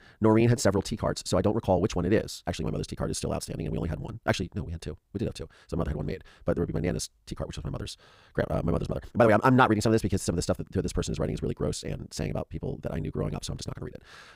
Noreen had several tea carts, so I don't recall which one it is. Actually, my mother's tea cart is still outstanding, and we only had one. Actually, no, we had two. We did have two. So my mother had one made. But there would be my nana's tea cart, which was my mother's grand uh, my mother's mother. And by the way, I'm, I'm not reading some of this because some of the stuff that this person is writing is really gross and saying about people that I knew growing up, so I'm just not gonna read it.